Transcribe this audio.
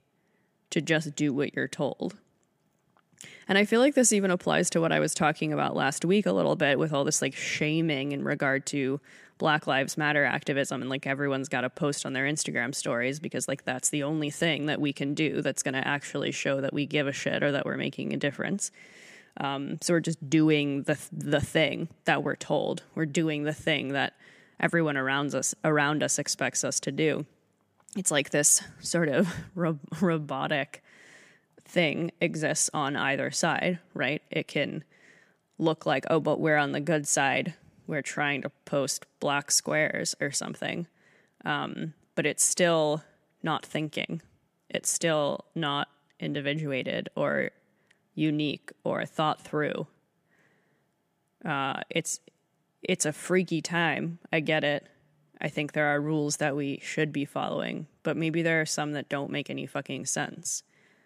to just do what you're told, and I feel like this even applies to what I was talking about last week a little bit with all this like shaming in regard to Black Lives Matter activism, and like everyone's got to post on their Instagram stories because like that's the only thing that we can do that's going to actually show that we give a shit or that we're making a difference. Um, so we're just doing the th- the thing that we're told. We're doing the thing that everyone around us around us expects us to do it's like this sort of ro- robotic thing exists on either side right it can look like oh but we're on the good side we're trying to post black squares or something um, but it's still not thinking it's still not individuated or unique or thought through uh, it's it's a freaky time i get it i think there are rules that we should be following but maybe there are some that don't make any fucking sense